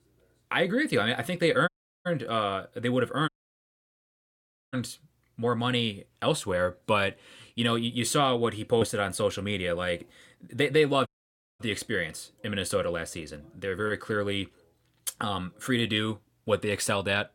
I agree with you. I mean, I think they earned, uh, they would have earned more money elsewhere. But you know, you, you saw what he posted on social media. Like they, they loved the experience in Minnesota last season. They're very clearly um, free to do what they excelled at,